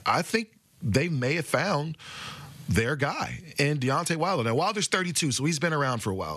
I think they may have found their guy in Deontay Wilder. Now, Wilder's 32, so he's been around for a